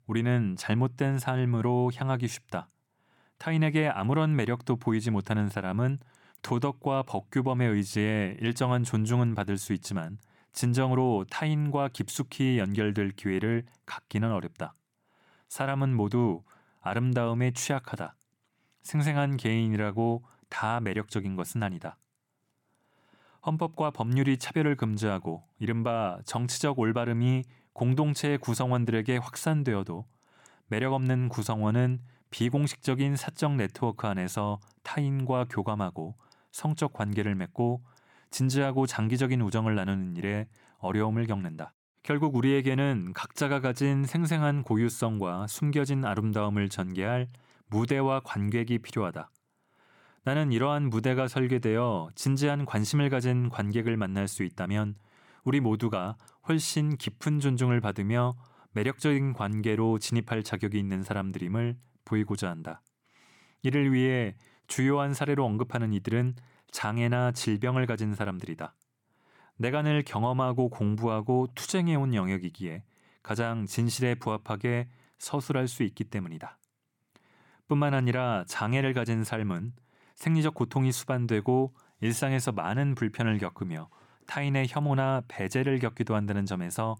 우리는 잘못된 삶으로 향하기 쉽다. 타인에게 아무런 매력도 보이지 못하는 사람은 도덕과 법규범의 의지에 일정한 존중은 받을 수 있지만 진정으로 타인과 깊숙이 연결될 기회를 갖기는 어렵다. 사람은 모두 아름다움에 취약하다. 생생한 개인이라고 다 매력적인 것은 아니다. 헌법과 법률이 차별을 금지하고 이른바 정치적 올바름이 공동체의 구성원들에게 확산되어도 매력 없는 구성원은 비공식적인 사적 네트워크 안에서 타인과 교감하고 성적 관계를 맺고 진지하고 장기적인 우정을 나누는 일에 어려움을 겪는다. 결국 우리에게는 각자가 가진 생생한 고유성과 숨겨진 아름다움을 전개할 무대와 관객이 필요하다. 나는 이러한 무대가 설계되어 진지한 관심을 가진 관객을 만날 수 있다면 우리 모두가 훨씬 깊은 존중을 받으며 매력적인 관계로 진입할 자격이 있는 사람들임을 보이고자 한다. 이를 위해 주요한 사례로 언급하는 이들은 장애나 질병을 가진 사람들이다. 내가 늘 경험하고 공부하고 투쟁해온 영역이기에 가장 진실에 부합하게 서술할 수 있기 때문이다. 뿐만 아니라 장애를 가진 삶은 생리적 고통이 수반되고 일상에서 많은 불편을 겪으며 타인의 혐오나 배제를 겪기도 한다는 점에서